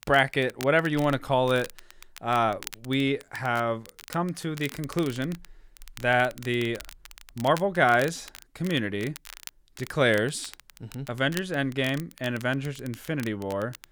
Bracket, whatever you want to call it. Uh, we have come to the conclusion that the Marvel Guys community declares. Mm-hmm. Avengers Endgame and Avengers Infinity War